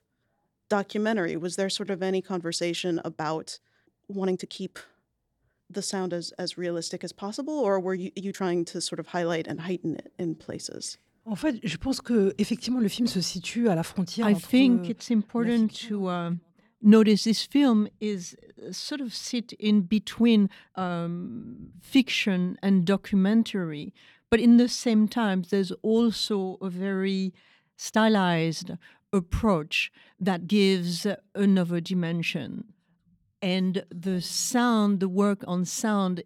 documentary was there sort of any conversation about wanting to keep the sound as as realistic as possible or were you, you trying to sort of highlight and heighten it in places en effectivement film se situe à la I think it's important to uh, notice this film is sort of sit in between um, fiction and documentary but in the same time, there's also a very stylized approach that gives another dimension. And the sound, the work on sound,